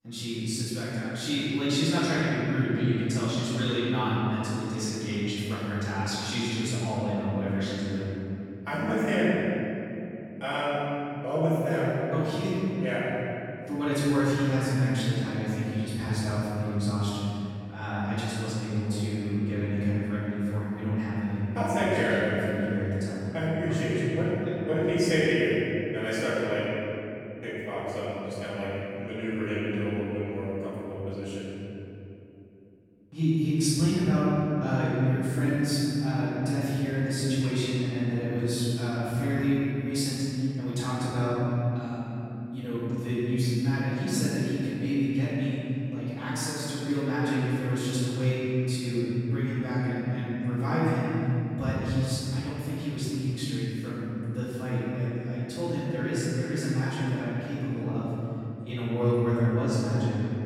And she sits back down. She like she's not trying to be rude, but you can tell she's really not mentally disengaged mm-hmm. from her task. She's just all in on whatever she's doing. I'm with him. Um, well, with them. But, oh, he. Yeah. For what it's worth, he hasn't actually died. I think he just passed out from the exhaustion. Uh, I just wasn't able to get any kind of remedy for him. We don't have any you know, take potions care or of anything here at the temple. I appreciate okay. you. What, and, what did he say to you? And I start to like pick Fox up and just kind of like maneuver him into a little bit more of a comfortable position. He he explained about uh, your friend's uh, death here and the situation and that it was uh, fairly recent, and we talked about. Um, you know, the use of mat and he said that he could maybe get me like access to real magic if there was just a way to bring him back and and revive him. But he's I don't think he was thinking straight from the fight. I I told him there is there is a magic that I am capable of in a world where there was magic